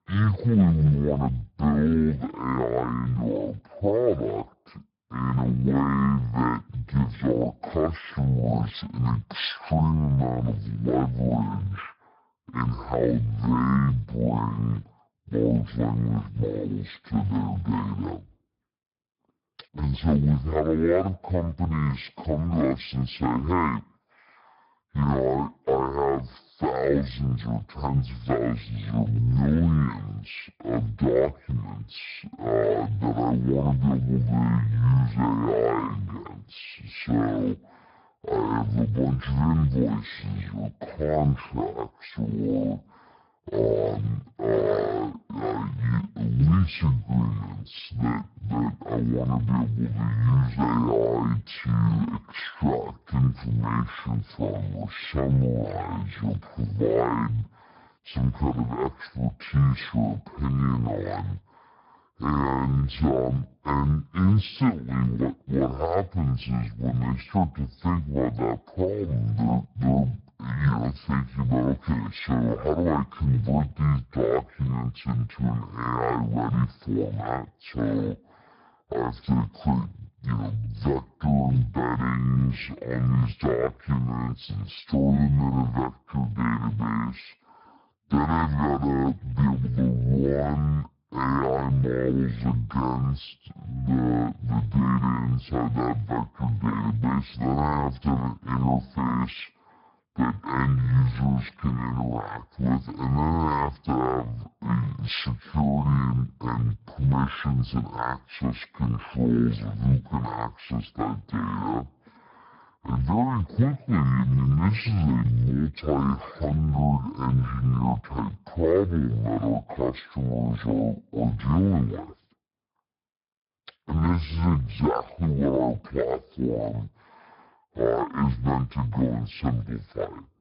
equally we want to build ai into our product in a way that gives our customers an extreme amount of leverage in how they bring large language models to their data and so we've had a lot of companies come to us and say hey you know I, I have thousands or tens of thousands or millions of documents uh, that I want to be able to use AI against. So I have a bunch of invoices or contracts or um, uh, uh, lease agreements that that I want to be able to use AI to extract information from or summarize or provide some kind of expertise or opinion on and um, and instantly what what happens is when they start to think about that problem they're they're you know thinking about, okay, so how do I convert these documents into an AI ready format so I have to create, you know, vector embeddings on these documents and store them in a vector database. Then I've got to be able to run AI models against the, the data inside that vector database. Then I have to have an interface that end users can interact with. And then I have to have security and, and permissions and access controls of who can access that data. And very quickly, I mean, this is a multi hundred engineer type problem that our customers are, are dealing with. And this is exactly what our platform uh, is meant to go and simplify.